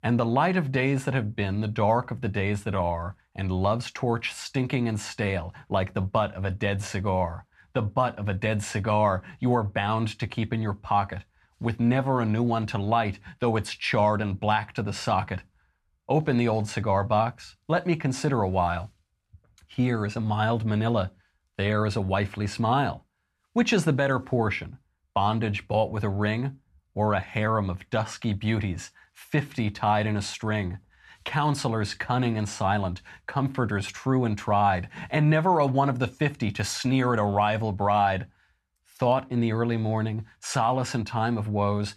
And the light of days that have been, the dark of the days that are, and love's torch stinking and stale like the butt of a dead cigar. The butt of a dead cigar you are bound to keep in your pocket, with never a new one to light, though it's charred and black to the socket. Open the old cigar box, let me consider a while. Here is a mild manila, there is a wifely smile. Which is the better portion, bondage bought with a ring, or a harem of dusky beauties, fifty tied in a string? Counselors cunning and silent, comforters true and tried, and never a one of the fifty to sneer at a rival bride. Thought in the early morning, solace in time of woes,